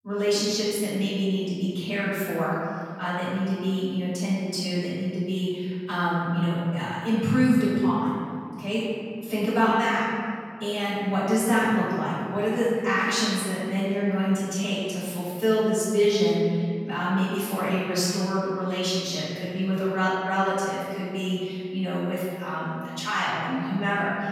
relationships that maybe need to be cared for? Uh, that need to be you know tended to that need to be um, you know uh, improved upon. Okay, think about that, and what does that look like? What are the th- actions that then you're going to take to fulfill this vision? Uh, maybe for a restored relationship could be with a re- relative, could be you know with um, a child. I mean, whomever. Uh,